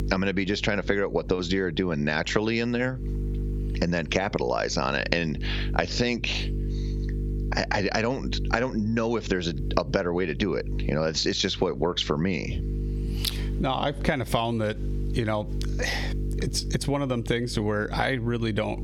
I'm going to be just trying to figure out what those deer are doing naturally in there, and then capitalize on it. And I think I, I, I don't I don't know if there's a, a better way to do it. You know, it's it's just what works for me. No, I've kind of found that, you know, it's, it's one of them things to where I really don't